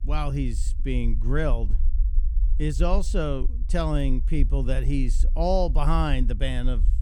while he's being grilled, is also telling people that he's all behind the ban of